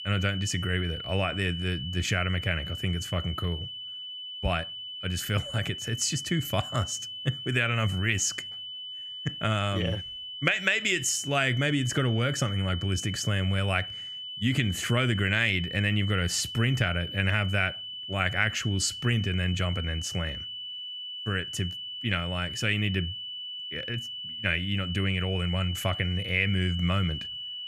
And I don't disagree with it. I like the the, the shadow mechanic. I think it's fucking cool, but I just feel like it's it's just too fast without enough risk. Um, yeah. Maybe it's like maybe it's got to work something like ballistic slam, where like you can throw the grenade and then you've got to sprint at it and have that like actual sprint and then jump and then slam for it to you know like so you need to yeah, it's you know you're not doing it all in one fucking air move moment.